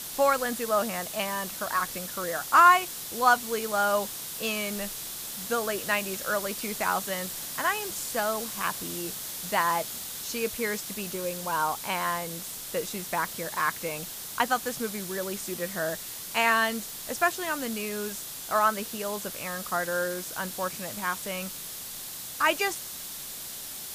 for Lindsay Lohan and her acting career. I loved Lilo in the late 90s, early 2000s, and I am so happy that she appears to be doing well and that she's back here acting. I thought this movie really suited her, and especially on the news or on the heels of Aaron Carter's unfortunate passing i just